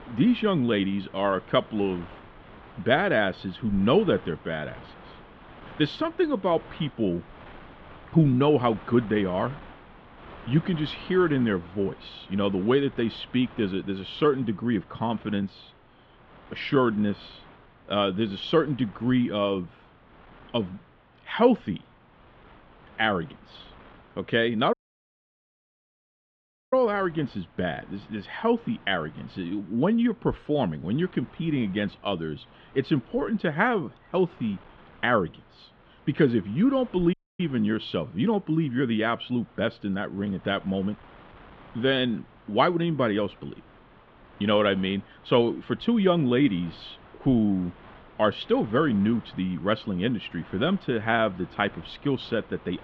these young ladies are a couple of badasses who know that they're badasses. there's something about people who know how good they are you can just hear it in their voice you know the way that they speak there's a there's a certain degree of confidence assuredness uh there's a certain degree of of healthy arrogance. Okay? Not all arrogance is bad. This is healthy arrogance. When you're performing, when you're competing against others, it's important to have healthy arrogance. Because if you don't believe in yourself, if you don't believe you're the absolute best in that ring at that moment, then why would anybody else believe? You know what I mean? So for two young ladies who are still very new to the wrestling industry. For them to have the type of skill set that they